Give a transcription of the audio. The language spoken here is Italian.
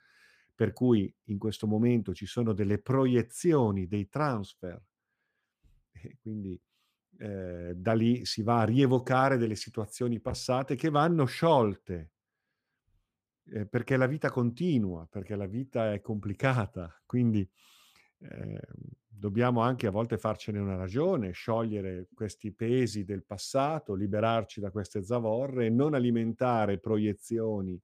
per cui in questo momento ci sono delle proiezioni, dei transfer e quindi eh, da lì si va a rievocare delle situazioni passate che vanno sciolte eh, perché la vita continua, perché la vita è complicata, quindi eh, dobbiamo anche a volte farcene una ragione, sciogliere questi pesi del passato, liberarci da queste zavorre, non alimentare proiezioni